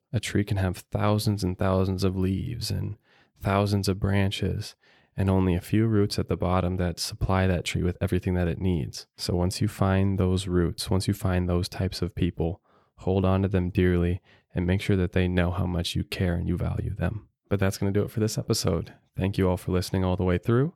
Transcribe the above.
A tree can have thousands and thousands of leaves and thousands of branches and only a few roots at the bottom that supply that tree with everything that it needs. So once you find those roots, once you find those types of people, hold on to them dearly and make sure that they know how much you care and you value them. But that's going to do it for this episode. Thank you all for listening all the way through.